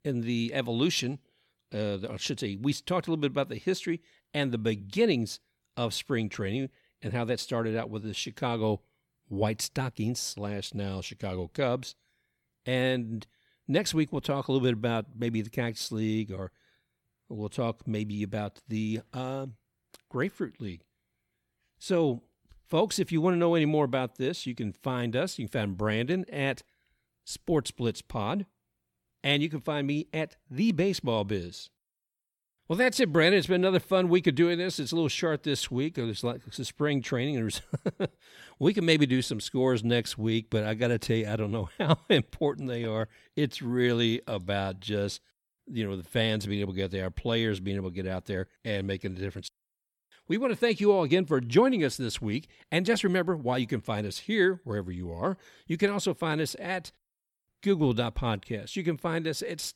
and the evolution. Uh, I should say we talked a little bit about the history and the beginnings. Of spring training and how that started out with the Chicago White Stockings, slash now Chicago Cubs. And next week, we'll talk a little bit about maybe the Cactus League or we'll talk maybe about the uh, Grapefruit League. So, folks, if you want to know any more about this, you can find us. You can find Brandon at Sports Blitz Pod and you can find me at The Baseball Biz. Well that's it Brandon. It's been another fun week of doing this. It's a little short this week. It's like it's a spring training. we can maybe do some scores next week, but I gotta tell you, I don't know how important they are. It's really about just you know the fans being able to get there, our players being able to get out there and making a difference. We want to thank you all again for joining us this week. And just remember, while you can find us here wherever you are, you can also find us at Google You can find us at